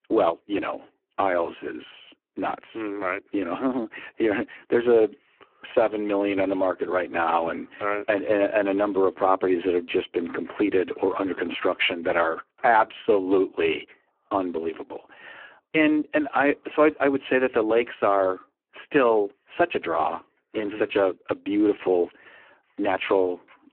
Well, you know, Isles is nuts, mm, right? You know, there's a seven million on the market right now, and, right. and and and a number of properties that have just been completed or under construction that are absolutely unbelievable. And and I so I I would say that the lakes are still such a draw mm-hmm. in such a, a beautiful natural